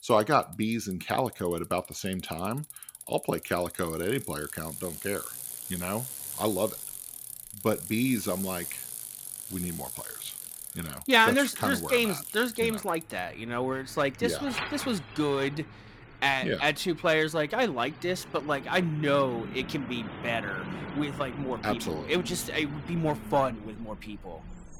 so i got bees and calico at about the same time i'll play calico at any player count don't care you know i love it but bees i'm like we need more players you know yeah That's and there's there's games, at, there's games there's you games know? like that you know where it's like this yeah. was this was good at, yeah. at two players like i like this but like i know it can be better with like more people Absolutely. it would just it would be more fun with more people